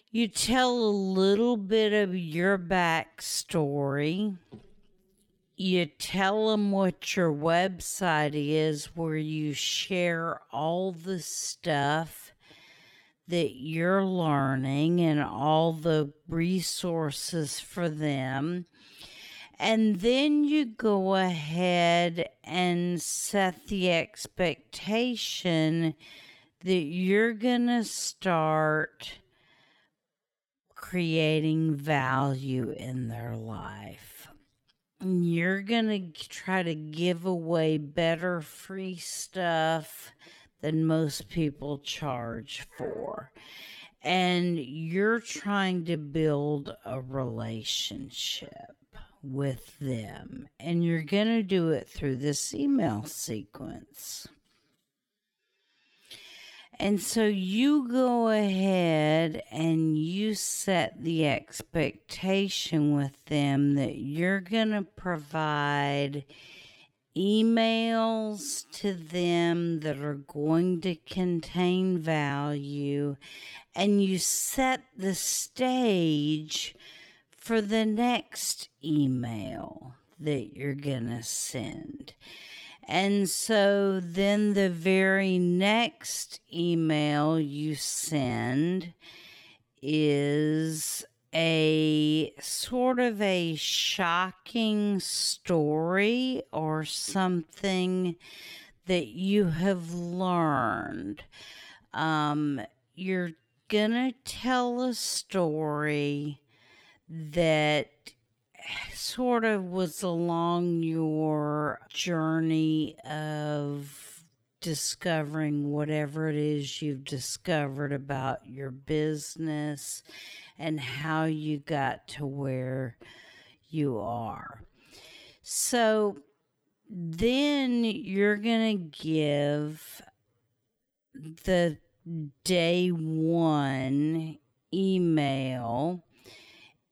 you tell a little bit of your backstory. You tell them what your website is where you share all the stuff that you're learning and all the resources for them. And then you go ahead and set the expectation that you're going to start creating value in their life. And you're going to try to give away better free stuff than most people charge for. And you're trying to build a relationship with them. And you're going to do it through this email sequence. And so you go ahead and you set the expectation with them that you're going to provide emails to them that are going to contain value, and you set the stage for the next email that you're going to send. And so then the very next email you send is a sort of a shocking story or something that you have learned. Um, you're going to tell a story that sort of was along your journey of. Discovering whatever it is you've discovered about your business and how you got to where you are. So then you're going to give the day one email